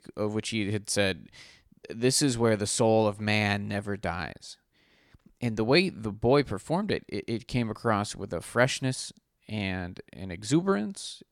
of which he had said, "This is where the soul of man never dies." And the way the boy performed it, it, it came across with a freshness and an exuberance.